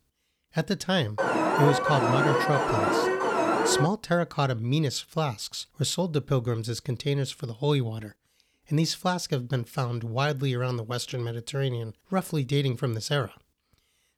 at the time it was called martyropolis small terracotta Minas flasks were sold to pilgrims as containers for the holy water and these flasks have been found widely around the western mediterranean roughly dating from this era